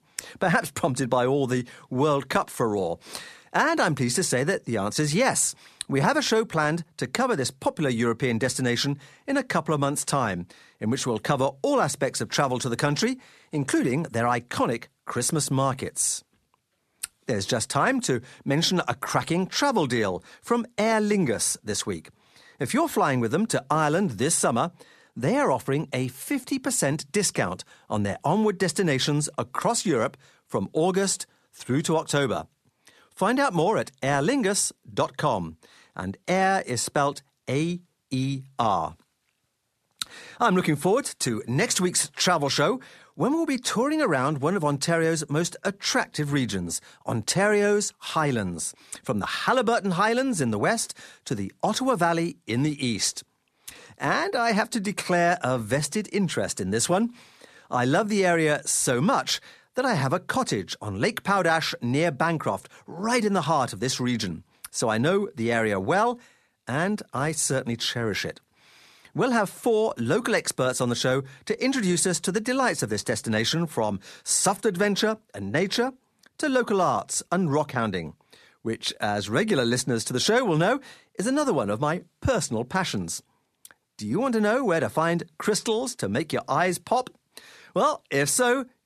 perhaps prompted by all the World Cup for all. And I'm pleased to say that the answer is yes. We have a show planned to cover this popular European destination in a couple of months' time, in which we'll cover all aspects of travel to the country, including their iconic Christmas markets. There's just time to mention a cracking travel deal from Aer Lingus this week. If you're flying with them to Ireland this summer, they're offering a 50% discount on their onward destinations across Europe from August through to October. Find out more at aerlingus.com. And air is spelt A E R. I'm looking forward to next week's travel show when we'll be touring around one of Ontario's most attractive regions, Ontario's Highlands, from the Halliburton Highlands in the west to the Ottawa Valley in the east. And I have to declare a vested interest in this one. I love the area so much that I have a cottage on Lake Powdash near Bancroft, right in the heart of this region so i know the area well and i certainly cherish it we'll have four local experts on the show to introduce us to the delights of this destination from soft adventure and nature to local arts and rock hounding which as regular listeners to the show will know is another one of my personal passions do you want to know where to find crystals to make your eyes pop well if so